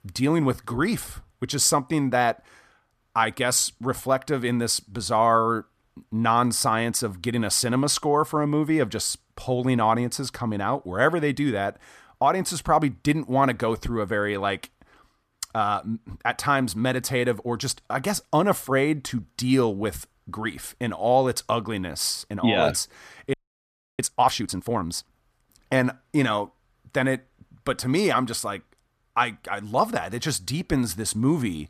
dealing with grief which is something that i guess reflective in this bizarre non-science of getting a cinema score for a movie of just polling audiences coming out wherever they do that audiences probably didn't want to go through a very like uh, at times, meditative, or just I guess unafraid to deal with grief in all its ugliness, and yeah. all its its offshoots and forms, and you know, then it. But to me, I'm just like I I love that. It just deepens this movie,